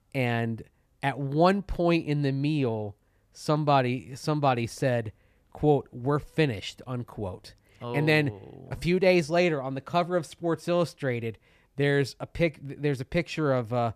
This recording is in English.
and. At one point in the meal, somebody somebody said, quote, we're finished, unquote. Oh. And then a few days later, on the cover of Sports Illustrated, there's a pic there's a picture of uh